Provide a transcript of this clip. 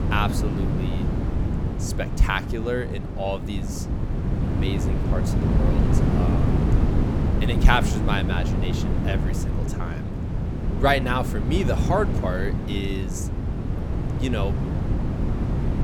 absolutely spectacular in all of these amazing parts of the world um, and it captures my imagination every single time right now for me the hard part is you know